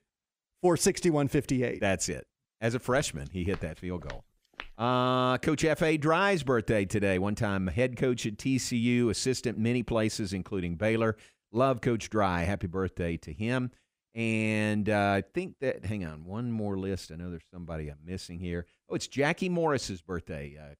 for 61-58. That's it. As a freshman, he hit that field goal. Uh, coach F.A. Dry's birthday today. One time head coach at TCU, assistant many places, including Baylor. Love Coach Dry. Happy birthday to him. And uh, I think that, hang on, one more list. I know there's somebody I'm missing here. Oh, it's Jackie Morris's birthday, uh,